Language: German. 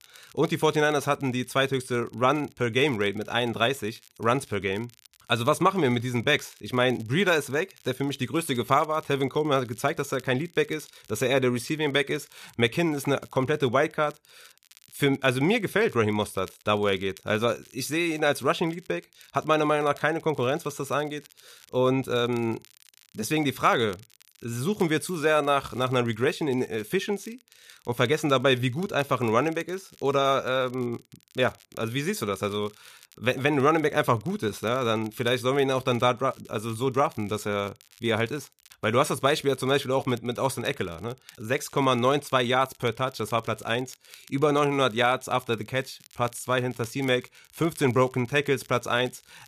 Und die 49ers hatten die zweithöchste Run-per-Game-Rate mit 31 Runs per Game. Also was machen wir mit diesen Backs? Ich meine, Breeder ist weg, der für mich die größte Gefahr war. Kevin Coleman hat gezeigt, dass er kein Lead ist, dass er eher der Receiving Back ist. McKinnon ist eine komplette Wildcard. Für, also mir gefällt Raheem Mostad, da wo er geht. Also ich sehe ihn als Rushing Lead Hat meiner Meinung nach keine Konkurrenz, was das angeht. Und ähm, deswegen die Frage Suchen wir zu sehr nach, nach einer Regression in Efficiency? Und vergessen dabei, wie gut einfach ein Running Back ist? Oder, ähm, ja. Also, wie siehst du das? Also, wenn, wenn, ein Running Back einfach gut ist, ja, dann vielleicht sollen wir ihn auch dann da, dra- also so draften, dass er, wie er halt ist. Weil du hast das Beispiel ja zum Beispiel auch mit, mit Austin Eckler, ne? 6,92 Yards per Touch, das war Platz 1. Über 900 Yards after the Catch, Platz 2 hinter c 15 Broken Tackles, Platz 1.